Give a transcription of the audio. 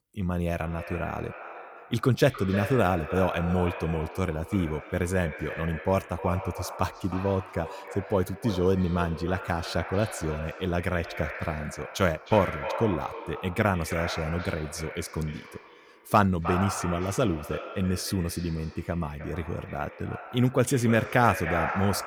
in maniera naturale. Il concetto di naturale però è molto molto relativo, per esempio non importa quanto ti spacchi di vodka se poi tutti i giorni mangi la cascia a colazione e la grecca a pranzo, cioè porridge con latte e grano saraceno grezzo e scondito fanno benissimo alla salute e nessuno si dimentica mai di ricordatelo. In un qualsiasi mercato da